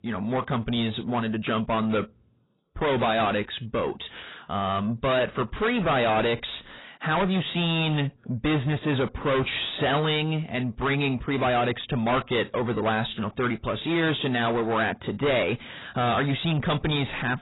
you know more companies wanted to jump on the probiotics boat. Um, but for prebiotics how have you seen businesses approach selling and bringing prebiotics to market over the last, you know, 30 plus years to now where we're at today? Uh, are you seeing companies